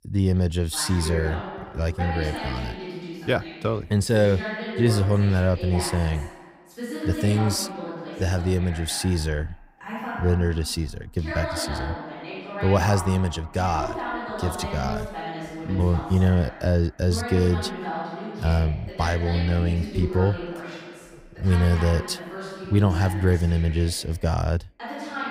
the image of Caesar like engraved on it. Yeah, totally. And so Jesus is holding that up, and he's saying, "The things that have the image of Caesar, render to Caesar. Give it back to Caesar." But what has the image of God give to God? Well, you know, as, as good um, Bible-knowing people, we know that we don't have graven images of God